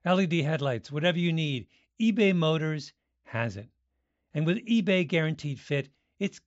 LED headlights, whatever you need, eBay Motors has it. And with eBay Guaranteed Fit. It's